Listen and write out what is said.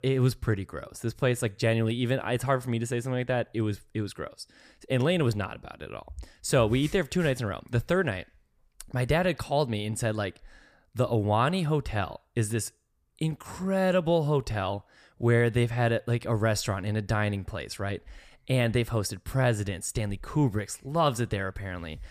it was pretty gross. This place, like genuinely, even it's hard for me to say something like that. It was it was gross. And Lena was not about it at all. So we eat there for two nights in a row. The third night, my dad had called me and said, like, the Awani Hotel is this incredible hotel where they've had a, like a restaurant and a dining place, right? And they've hosted President Stanley Kubrick's loves it there apparently,